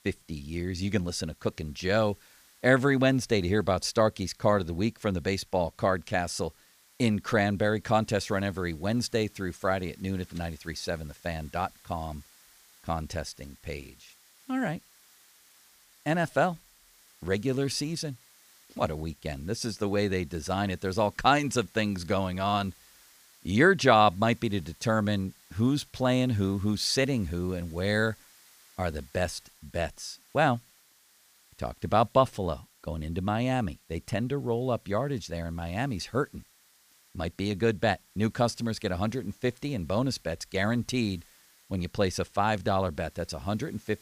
50 years. You can listen to Cook & Joe every Wednesday to hear about Starkey's Card of the Week from the Baseball Card Castle in Cranberry, contests run every Wednesday through Friday at noon at the 937thefan.com contesting page. All right. NFL, regular season. What a weekend. This is the way they design it. There's all kinds of things going on. Your job might be to determine who's playing who, who's sitting who, and where are the best bets. Well, we talked about Buffalo going into Miami. They tend to roll up yardage there, and Miami's hurting. Might be a good bet. New customers get 150 in bonus bets, guaranteed, when you place a five dollar bet. That's